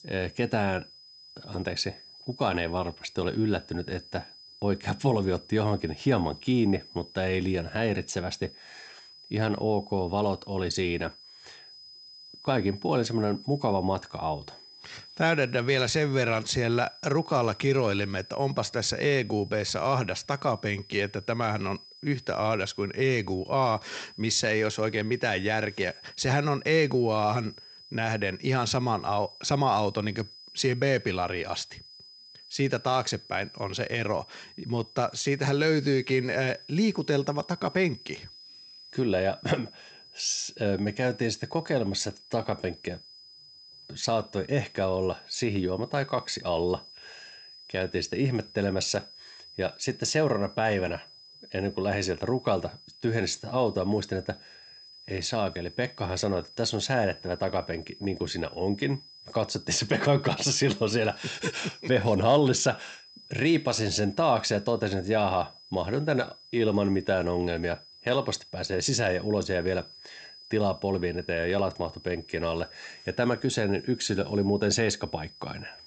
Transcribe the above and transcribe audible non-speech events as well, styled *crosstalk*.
Ketään, anteeksi, Kukaan ei varmasti ole yllättynyt, että oikea polvi otti johonkin hieman kiinni, mutta ei liian häiritsevästi. Ihan ok, valot oli siinä. Kaikin puolin semmoinen mukava matka-auto. Täydennä vielä sen verran siellä rukalla kiroilimme, että onpas tässä EQB-ssä ahdas takapenkki, että tämähän on yhtä ahdas kuin EGA, missä ei olisi oikein mitään järkeä. Sehän on EQA-han nähden ihan sama auto niin kuin siihen B-pilariin asti siitä taaksepäin on se ero. Mutta siitähän löytyykin liikuteltava takapenkki. Kyllä ja me käytiin sitten kokeilemassa, että saattoi ehkä olla siihen juoma tai kaksi alla. Käytiin sitä ihmettelemässä ja sitten seuraavana päivänä ennen kuin lähdin sieltä rukalta tyhjensä autoa, muistin, että ei saakeli. Pekkahan sanoi, että tässä on säädettävä takapenki, niin kuin siinä onkin. Katsottiin se Pekan kanssa silloin siellä *laughs* vehon hallissa. Riipasin sen taakse ja totesin, että jaha, mahdon tänne ilman mitään ongelmia. Helposti pääsee sisään ja ulos ja vielä tilaa polviin eteen ja jalat mahtu penkkien alle. Ja tämä kyseinen yksilö oli muuten seiskapaikkainen.